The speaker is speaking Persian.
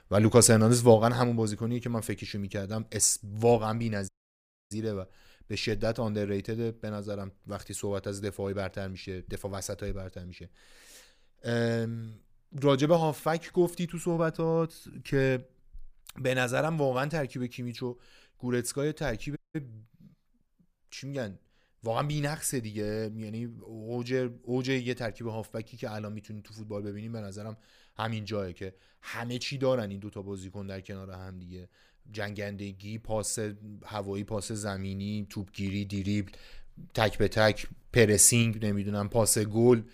و لوکاس هرناندز واقعا همون بازیکنیه که من فکرشو میکردم اس واقعا بی‌نظیره و به شدت آندر ریتد به نظرم وقتی صحبت از دفاعی برتر میشه دفاع وسطای برتر میشه ام... راجب ها فک گفتی تو صحبتات که به نظرم واقعا ترکیب کیمیچ و گورتسکای ترکیب چی میگن واقعا بی‌نقص دیگه یعنی اوج اوج یه ترکیب هافبکی که الان میتونی تو فوتبال ببینیم به نظرم همین جایه که همه چی دارن این دو تا بازیکن در کنار هم دیگه جنگندگی پاس هوایی پاس زمینی توپگیری دیریب تک به تک پرسینگ نمیدونم پاس گل